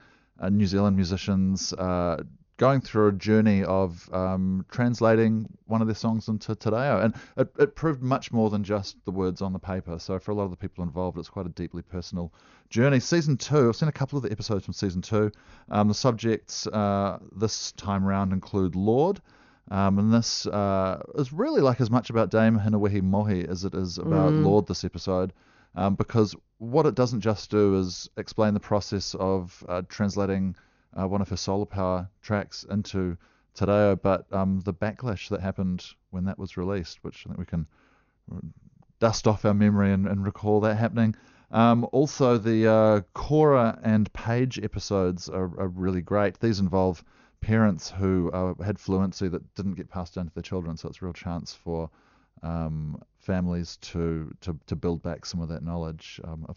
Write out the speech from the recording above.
uh, New Zealand musicians. Uh, Going through a journey of um, translating one of their songs into Tadeo. And it, it proved much more than just the words on the paper. So, for a lot of the people involved, it's quite a deeply personal journey. Season two, I've seen a couple of the episodes from season two. Um, the subjects uh, this time around include Lord. Um, and this uh, is really like as much about Dame Hinawehi Mohi as it is about mm. Lord this episode. Um, because what it doesn't just do is explain the process of uh, translating. Uh, one of her solar power tracks into today, but um, the backlash that happened when that was released which i think we can dust off our memory and, and recall that happening um, also the cora uh, and page episodes are, are really great these involve parents who uh, had fluency that didn't get passed down to their children so it's a real chance for um, families to, to, to build back some of that knowledge um,